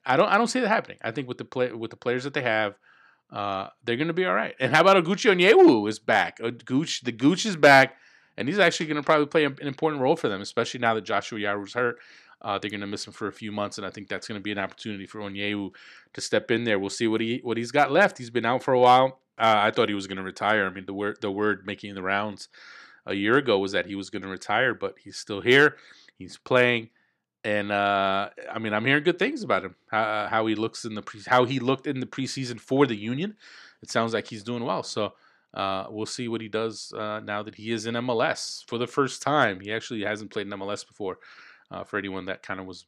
and I don't I don't see that happening. I think with the play, with the players that they have, uh, they're going to be all right. And how about Oguchi Onyewu is back. Oguch, the Gooch is back, and he's actually going to probably play an important role for them, especially now that Joshua Yaru's was hurt. Uh, they're going to miss him for a few months, and I think that's going to be an opportunity for Onyewu to step in there. We'll see what he what he's got left. He's been out for a while. Uh, I thought he was going to retire. I mean, the word the word making the rounds a year ago was that he was going to retire, but he's still here. He's playing, and uh, I mean, I'm hearing good things about him. How, how he looks in the pre- how he looked in the preseason for the Union. It sounds like he's doing well. So uh, we'll see what he does uh, now that he is in MLS for the first time. He actually hasn't played in MLS before. Uh, for anyone that kind of was